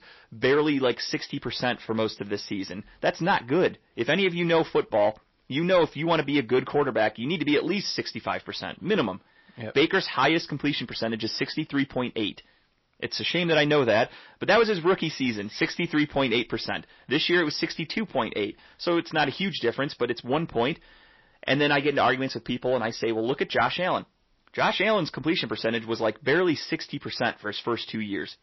barely like 60% for most of this season. That's not good. If any of you know football, you know if you want to be a good quarterback, you need to be at least 65% minimum. Yep. Baker's highest completion percentage is 63.8. It's a shame that I know that, but that was his rookie season, 63.8%. This year it was 62.8%. So it's not a huge difference, but it's one point. And then I get into arguments with people, and I say, well, look at Josh Allen. Josh Allen's completion percentage was like barely 60% for his first two years.